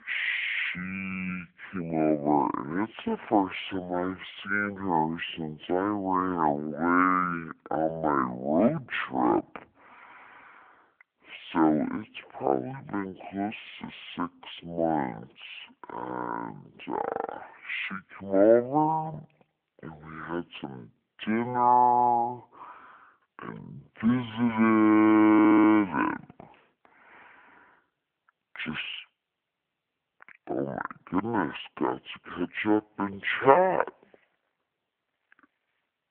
she came over, and it's the first time I've seen her since I ran away on my road trip. So it's probably been close to six months. And uh, she came over, and we had some dinner and visited and just, oh my goodness, got to catch up and chat.